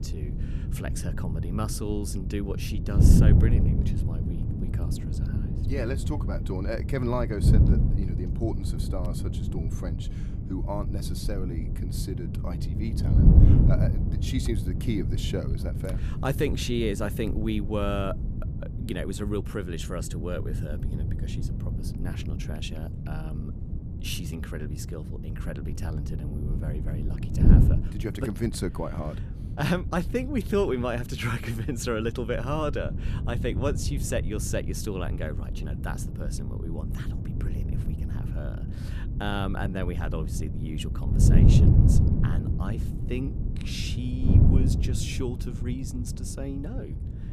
to flex her comedy muscles and do what she does so brilliantly which is why we, we cast her as a host yeah let's talk about dawn uh, kevin ligo said that you know the importance of stars such as dawn french who aren't necessarily considered itv talent mm. uh, that she seems to be the key of this show is that fair i think she is i think we were you know, it was a real privilege for us to work with her. You know, because she's a proper national treasure. Um, she's incredibly skillful, incredibly talented, and we were very, very lucky to have her. Did you have to but, convince her quite hard? Um, I think we thought we might have to try convince her a little bit harder. I think once you've set your set your stall out and go right, you know, that's the person what we want. That'll be brilliant if we can have her. Um, and then we had obviously the usual conversations, and I think she was just short of reasons to say no